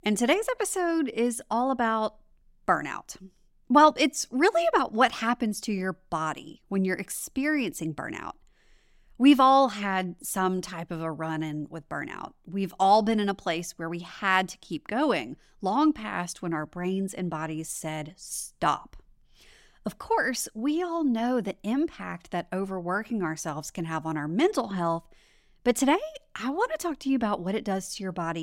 And today's episode is all about burnout. Well, it's really about what happens to your body when you're experiencing burnout. We've all had some type of a run in with burnout. We've all been in a place where we had to keep going, long past when our brains and bodies said stop. Of course, we all know the impact that overworking ourselves can have on our mental health, but today I want to talk to you about what it does to your body